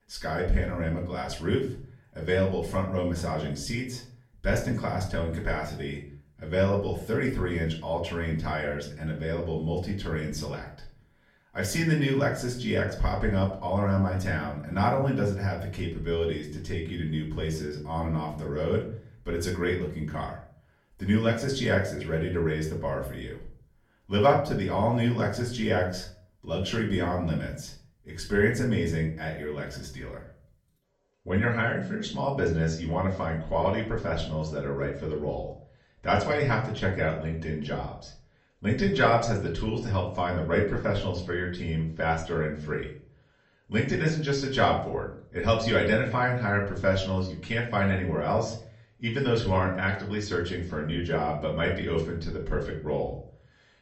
sky panorama glass roof, available front row massaging seats, best in class towing capacity. Available 33 inch all terrain tires and available multi terrain select. I've seen the new Lexus GX popping up all around my town, and not only does it have the capabilities to take you to new places on and off the road, but it's a great looking car. The new Lexus GX is ready to raise the bar for you. Live up to the all new Lexus GX, luxury beyond limits. Experience amazing at your Lexus dealer. When you're hiring for your small business, you want to find quality professionals that are right for the role. That's why you have to check out LinkedIn jobs. LinkedIn jobs has the tools to help find the right professionals for your team faster and free. LinkedIn isn't just a job board. It helps you identify and hire professionals you can't find anywhere else, even those who aren't actively searching for a new job, but might be open to the perfect role.